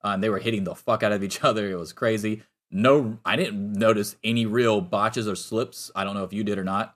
uh, and they were hitting the fuck out of each other, it was crazy. No, I didn't notice any real botches or slips. I don't know if you did or not.